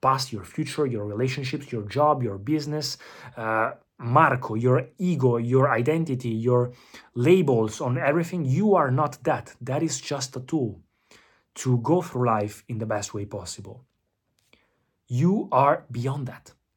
past, your future, your relationships, your job, your business, uh, Marco, your ego, your identity, your labels on everything. You are not that. That is just a tool to go through life in the best way possible. You are beyond that.